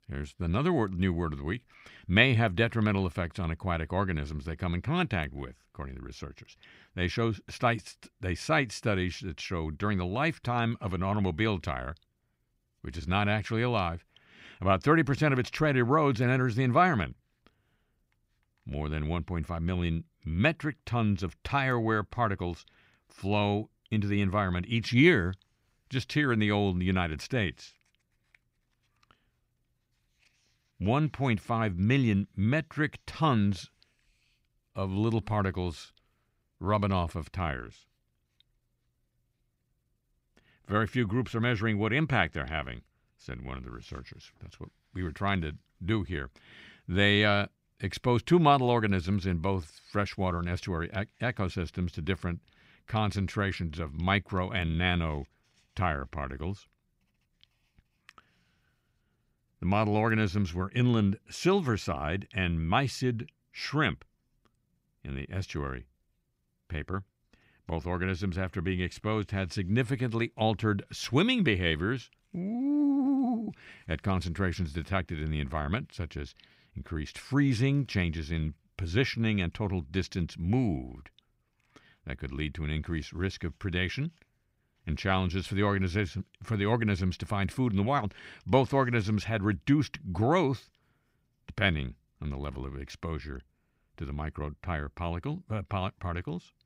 here's another word, new word of the week, may have detrimental effects on aquatic organisms they come in contact with, according to the researchers. They, show, they cite studies that show during the lifetime of an automobile tire, which is not actually alive, about 30% of its tread erodes and enters the environment. More than 1.5 million metric tons of tire wear particles. Flow into the environment each year, just here in the old United States. 1.5 million metric tons of little particles rubbing off of tires. Very few groups are measuring what impact they're having, said one of the researchers. That's what we were trying to do here. They uh, exposed two model organisms in both freshwater and estuary ec- ecosystems to different concentrations of micro and nano tire particles. The model organisms were inland silverside and mysid shrimp in the estuary paper. Both organisms after being exposed had significantly altered swimming behaviors ooh, at concentrations detected in the environment such as increased freezing, changes in positioning and total distance moved. That could lead to an increased risk of predation and challenges for the, organism, for the organisms to find food in the wild. Both organisms had reduced growth, depending on the level of exposure to the micro tire polycle, uh, particles.